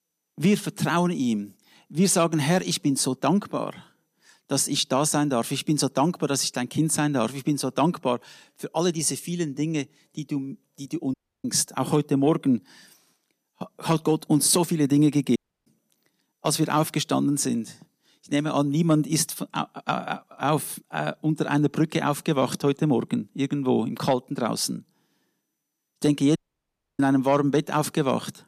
Wir vertrauen ihm. Wir sagen: Herr, ich bin so dankbar, dass ich da sein darf. Ich bin so dankbar, dass ich dein Kind sein darf. Ich bin so dankbar für alle diese vielen Dinge, die du, die du uns schenkst. Auch heute Morgen hat Gott uns so viele Dinge gegeben, als wir aufgestanden sind. Ich nehme an, niemand ist auf, äh, auf, äh, unter einer Brücke aufgewacht heute Morgen, irgendwo im kalten Draußen. Ich denke, jeder in einem warmen Bett aufgewacht,